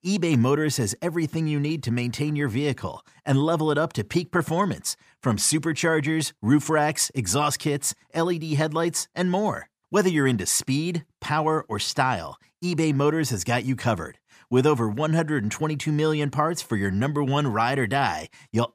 eBay Motors has everything you need to maintain your vehicle and level it up to peak performance from superchargers, roof racks, exhaust kits, LED headlights, and more. Whether you're into speed, power, or style, eBay Motors has got you covered. With over 122 million parts for your number one ride or die, you'll